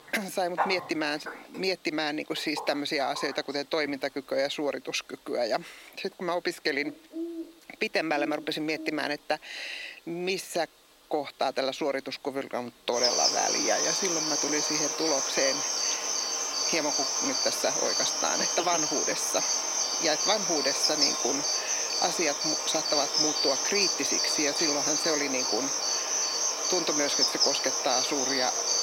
sai mut miettimään, miettimään niin kuin siis tämmöisiä asioita, kuten toimintakykyä ja suorituskykyä. Ja sitten kun mä opiskelin pitemmälle, mä rupesin miettimään, että missä kohtaa tällä suorituskuvilla on todella väliä. Ja silloin mä tulin siihen tulokseen hieman kuin nyt tässä oikeastaan, että vanhuudessa. <tuh-> ja että vanhuudessa niin kun asiat mu- saattavat muuttua kriittisiksi ja silloinhan se oli niin kun, tuntui myös, että se koskettaa suuria,